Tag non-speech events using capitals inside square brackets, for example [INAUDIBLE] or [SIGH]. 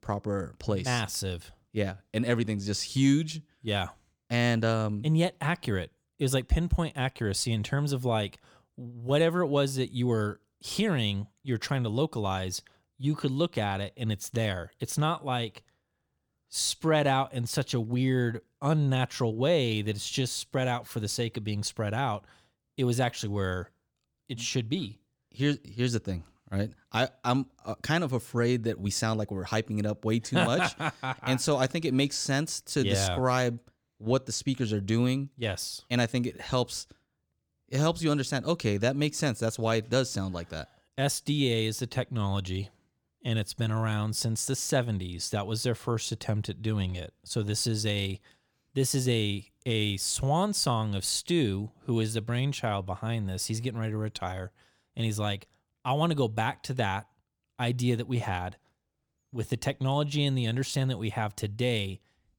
proper place massive yeah and everything's just huge yeah and um and yet accurate it was like pinpoint accuracy in terms of like whatever it was that you were hearing you're trying to localize you could look at it and it's there it's not like spread out in such a weird unnatural way that it's just spread out for the sake of being spread out it was actually where it should be here's here's the thing, right i I'm kind of afraid that we sound like we're hyping it up way too much [LAUGHS] and so I think it makes sense to yeah. describe what the speakers are doing, yes, and I think it helps it helps you understand, okay, that makes sense. that's why it does sound like that s d a is the technology, and it's been around since the seventies. That was their first attempt at doing it, so this is a this is a, a swan song of Stu, who is the brainchild behind this. He's getting ready to retire. And he's like, I want to go back to that idea that we had with the technology and the understand that we have today,